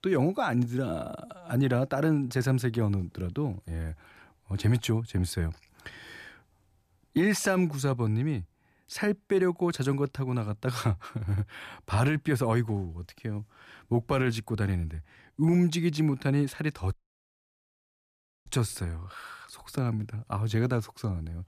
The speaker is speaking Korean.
영어가 아니라 아니라 다른 제3세계 언어더라도 예. 어, 재밌죠? 재밌어요. 1394번 님이 살 빼려고 자전거 타고 나갔다가 발을 삐어서 아이고, 어떡해요. 목발을 짚고 다니는데 움직이지 못하니 살이 더 쪘어요. 아, 속상합니다. 아, 제가 다 속상하네요.